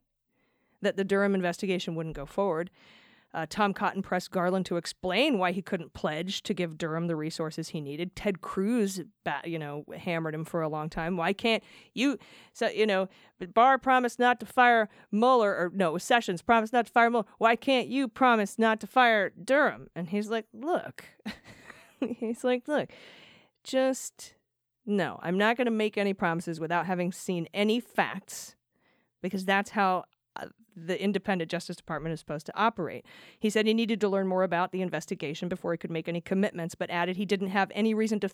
that the durham investigation wouldn't go forward uh, Tom Cotton pressed Garland to explain why he couldn't pledge to give Durham the resources he needed. Ted Cruz, ba- you know, hammered him for a long time. Why can't you? So, you know, Barr promised not to fire Mueller, or no, Sessions promised not to fire Mueller. Why can't you promise not to fire Durham? And he's like, look, he's like, look, just no. I'm not going to make any promises without having seen any facts, because that's how the independent justice department is supposed to operate he said he needed to learn more about the investigation before he could make any commitments but added he didn't have any reason to